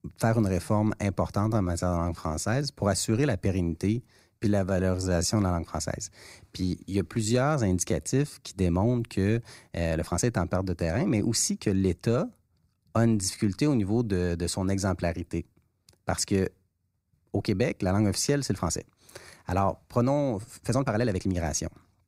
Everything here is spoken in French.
faire une réforme importante en matière de langue française, pour assurer la pérennité puis la valorisation de la langue française. Puis il y a plusieurs indicatifs qui démontrent que euh, le français est en perte de terrain, mais aussi que l'État a une difficulté au niveau de, de son exemplarité, parce que au Québec, la langue officielle, c'est le français. Alors, prenons, f- faisons le parallèle avec l'immigration.